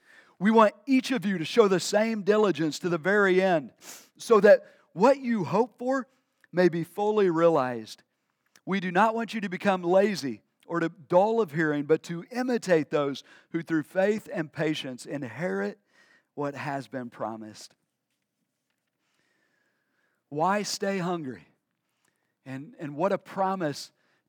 we want each of you to show the same diligence to the very end so that what you hope for may be fully realized we do not want you to become lazy or to dull of hearing but to imitate those who through faith and patience inherit what has been promised why stay hungry and, and what a promise